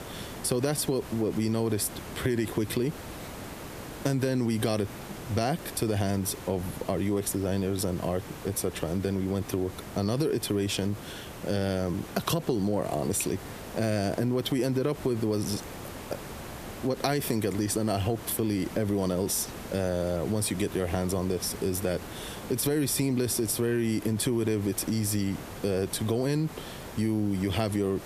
so that's what, what we noticed pretty quickly and then we got it back to the hands of our UX designers and art, etc. And then we went through another iteration, um, a couple more, honestly. Uh, and what we ended up with was, what I think at least, and I hopefully everyone else, uh, once you get your hands on this, is that it's very seamless, it's very intuitive, it's easy uh, to go in. You you have your